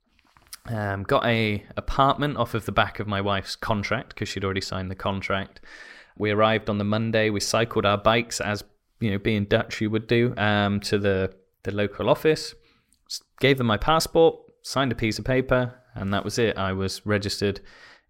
got a apartment off of the back of my wife's contract because she'd already signed the contract. We arrived on the Monday we cycled our bikes as you know being Dutch you would do um, to the the local office gave them my passport. Signed a piece of paper and that was it. I was registered